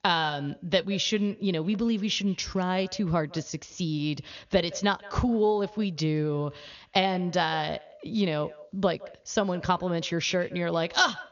Um, that we shouldn't, you know, we believe we shouldn't try too hard to succeed, that it's not cool if we do. And uh you know, like someone compliments your shirt and you're like, ah, oh,